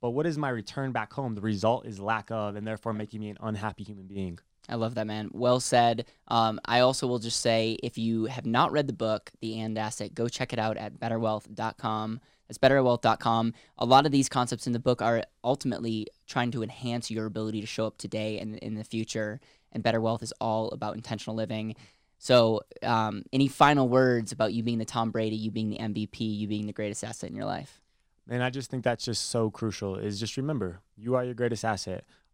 but what is my return back home the result is lack of and therefore making me an unhappy human being i love that man well said um, i also will just say if you have not read the book the and asset go check it out at betterwealth.com that's betterwealth.com a lot of these concepts in the book are ultimately trying to enhance your ability to show up today and in the future and better wealth is all about intentional living so um, any final words about you being the tom brady you being the mvp you being the greatest asset in your life and i just think that's just so crucial is just remember you are your greatest asset